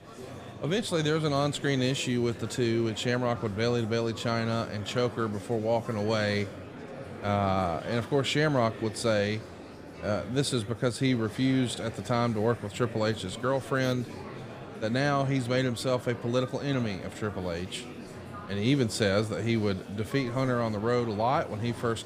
Eventually there's an on-screen issue with the two, and Shamrock would belly-to-belly China and choke her before walking away. Uh, and of course Shamrock would say, uh, this is because he refused at the time to work with Triple H's girlfriend. That now he's made himself a political enemy of Triple H, and he even says that he would defeat Hunter on the road a lot when he first